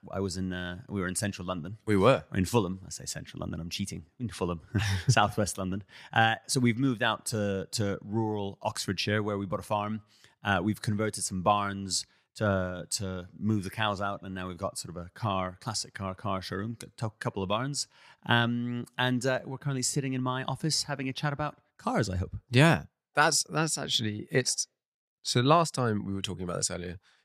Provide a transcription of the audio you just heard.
I was in—we uh, were in central London. We were in Fulham. I say central London. I'm cheating. In Fulham, southwest London. Uh, so we've moved out to to rural Oxfordshire where we bought a farm. Uh, we've converted some barns to to move the cows out, and now we've got sort of a car, classic car, car showroom, a couple of barns, um, and uh, we're currently sitting in my office having a chat about cars. I hope. Yeah, that's that's actually it's. So last time we were talking about this earlier,